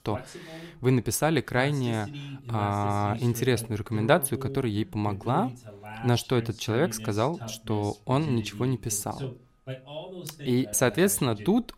вы написали крайне а, интересную рекомендацию, которая ей помогла на что этот человек сказал, что он ничего не писал, и соответственно тут